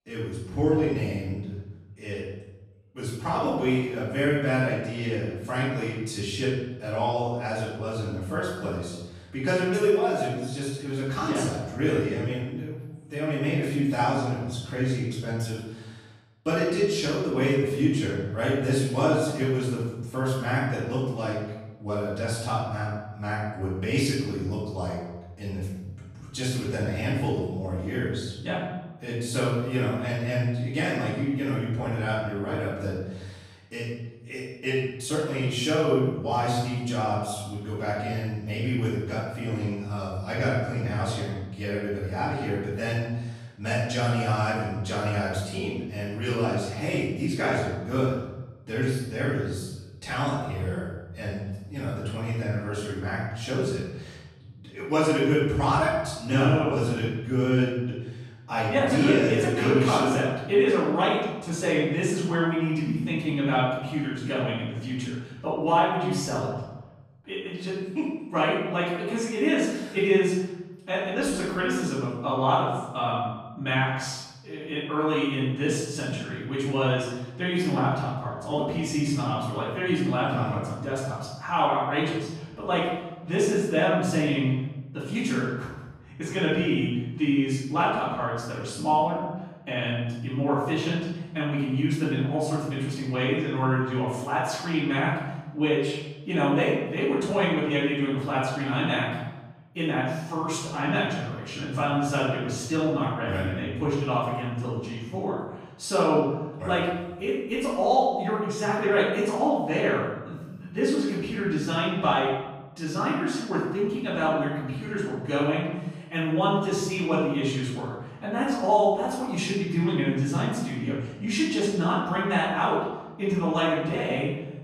It was poorly named. It was probably a very bad idea, frankly, to ship at all as it was in the first place because it really was. It was just, it was a concept, yeah. really. I mean, they only made a few thousand. It was crazy expensive, but it did show the way of the future, right? This was, yeah. it was the first Mac that looked like what a desktop map, Mac would basically look like. In the just within a handful of more years, yeah. It so you know and and again like you you know you pointed out in your write up that it it it certainly showed why Steve Jobs would go back in maybe with a gut feeling of I got a clean house here and get everybody out of here, but then met Johnny Ive and Johnny Ive's team and realized hey these guys are good there's there is talent here and you know the twentieth anniversary Mac shows it was it a good product no, no. was it a good idea yeah, it's a good, it's a good concept should've... it is a right to say this is where we need to be thinking about computers going in the future but why would you sell it, it, it just, right like because it is it is and this was a criticism of a lot of um mac's early in this century which was they're using laptop parts all the PC snobs were like they're using laptop mm-hmm. parts on desktops how outrageous but like this is them saying the future is going to be these laptop parts that are smaller and more efficient and we can use them in all sorts of interesting ways in order to do a flat screen mac which you know they they were toying with the idea of doing a flat screen iMac in that first iMac generation and finally decided it was still not ready right. and they pushed it off again until the G4. So right. like it it's all you're exactly right. It's all there. This was a computer designed by designers who were thinking about where computers were going and wanted to see what the issues were. And that's all that's what you should be doing in a design studio. You should just not bring that out into the light of day